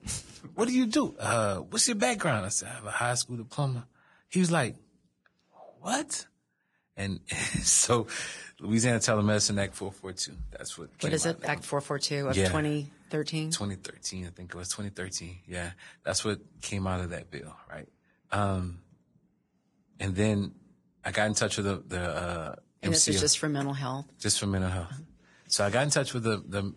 what do you do? Uh, what's your background? I said, I have a high school diploma. He was like, What? and so louisiana telemedicine act 442 that's what what came is out it of act 442 of 2013 yeah. 2013 i think it was 2013 yeah that's what came out of that bill right um, and then i got in touch with the, the uh, MCO, And this is just for mental health just for mental health so i got in touch with the the,